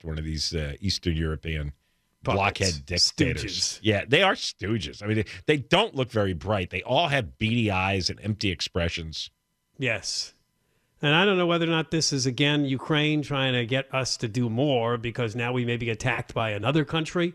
of these uh, Eastern European. Puppets, blockhead dictators. Stooges. Yeah, they are stooges. I mean, they, they don't look very bright. They all have beady eyes and empty expressions. Yes. And I don't know whether or not this is again Ukraine trying to get us to do more because now we may be attacked by another country.